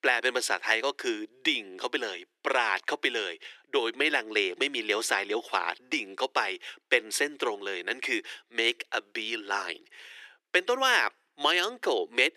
แปลเป็นภาษาไทยก็คือดิ่งเข้าไปเลยปราดเข้าไปเลยโดยไม่ลังเลไม่มีเลี้ยวซ้ายเลี้ยวขวาดิ่งเข้าไปเป็นเส้นตรงเลยนั่นคือ make a bee line เป็นต้นว่า my uncle